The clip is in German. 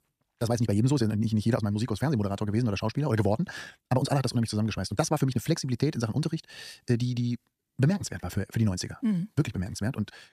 das war jetzt nicht bei jedem so, es ja nicht, nicht jeder aus meinem Musik- oder Fernsehmoderator gewesen oder Schauspieler oder geworden, aber uns alle hat das unheimlich zusammengeschweißt. Und das war für mich eine Flexibilität in Sachen Unterricht, die, die bemerkenswert war für, für die 90er. Mhm. Wirklich bemerkenswert. Und